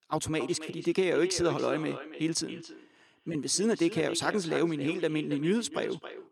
automatisk, fordi det kan jeg jo ikke sidde og holde øje med hele tiden. Men ved siden af det kan jeg jo sagtens lave min helt almindelige nyhedsbrev,